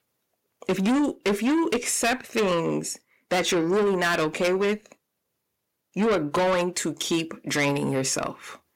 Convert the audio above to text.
if you if you accept things that you're really not okay with you are going to keep draining yourself